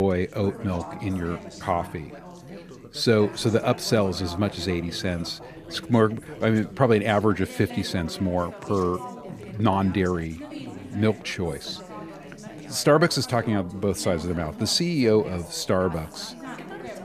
oat milk in your coffee so so the upsells as much as 80 cents it's more i mean probably an average of 50 cents more per non-dairy milk choice starbucks is talking about both sides of their mouth the ceo of starbucks